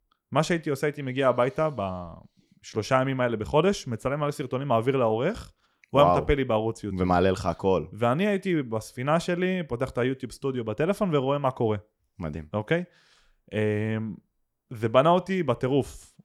מה שהייתי עושה הייתי מגיע הביתה בשלושה ימים האלה בחודש, מצלם על הסרטונים, מעביר לאורך, הוא היה מטפל לי בערוץ יוטיוב. ומעלה לך הכל. ואני הייתי בספינה שלי, פותח את היוטיוב סטודיו בטלפון ורואה מה קורה. מדהים. אוקיי? זה בנה אותי בטירוף,